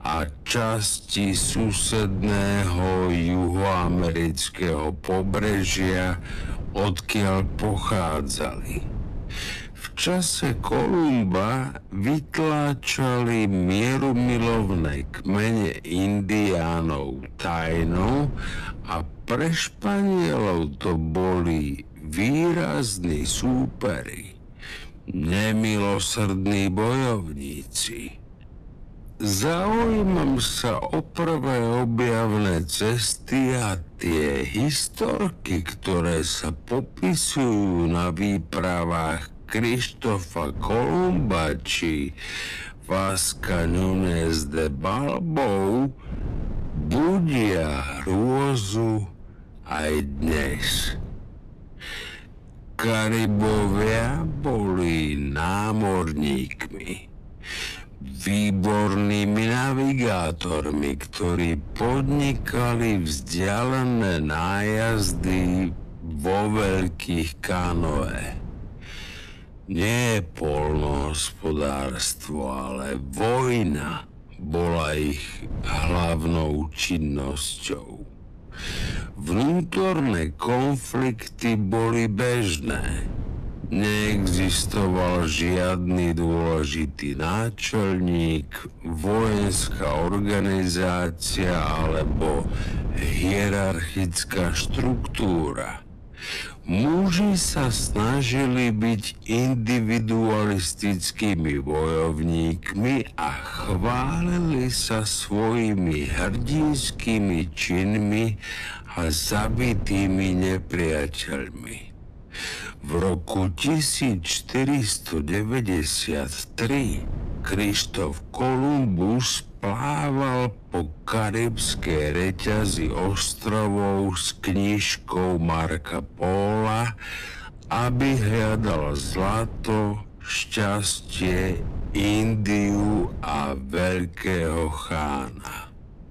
a časti susedného juhoamerického pobrežia, odkiaľ pochádzali. V čase Kolumba vytláčali mierumilovné kmene indiánov tajnou a pre Španielov to boli výrazní súperi, nemilosrdní bojovníci. Zaujímam sa o prvé objavné cesty a tie historky, ktoré sa popisujú na výpravách Krištofa Kolumba či Vasca Nunes de Balbov, budia hrôzu aj dnes. Karibovia boli námorníkmi, výbornými navigátormi, ktorí podnikali vzdialené nájazdy vo veľkých kanoe. Nie polnohospodárstvo, ale vojna bola ich hlavnou činnosťou. Vnútorné konflikty boli bežné. Neexistoval žiadny dôležitý náčelník, vojenská organizácia alebo hierarchická štruktúra. Muži sa snažili byť individualistickými vojovníkmi a chválili sa svojimi hrdinskými činmi a zabitými nepriateľmi. V roku 1493 Kristof Kolumbus plával po karibskej reťazi ostrovov s knížkou Marka Póla, aby hľadal zlato, šťastie, Indiu a Veľkého chána.